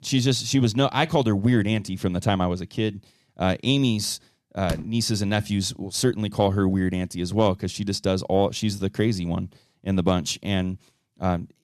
she's she just she was no I called her weird auntie from the time I was a kid. Uh, Amy's uh, nieces and nephews will certainly call her weird auntie as well because she just does all she's the crazy one in the bunch. And um,